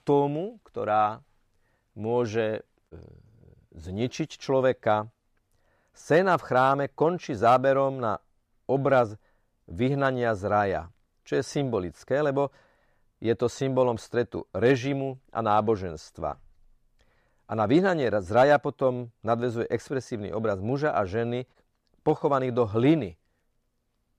ktorá môže zničiť človeka. Sena v chráme končí záberom na obraz vyhnania z raja, čo je symbolické, lebo je to symbolom stretu režimu a náboženstva. A na vyhnanie z raja potom nadvezuje expresívny obraz muža a ženy pochovaných do hliny